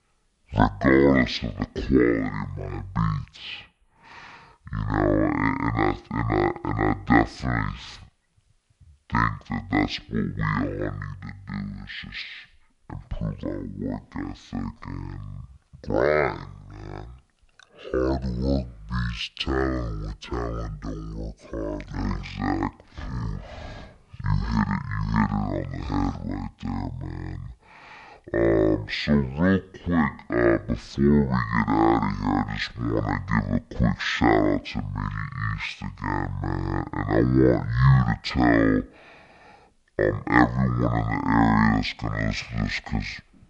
regardless of the quality of my beats, you know. And I, and I, and I definitely. Th- Think that that's what we all need to do is just improve our work ethic and grind man hard work beats talent when talent don't work hard man. exactly you hit it you hit it on the head right there man um so real quick uh before we get out of here i just want to give a quick shout out to midi east again man and i want you to tell um everyone in the area that's going to listen to this because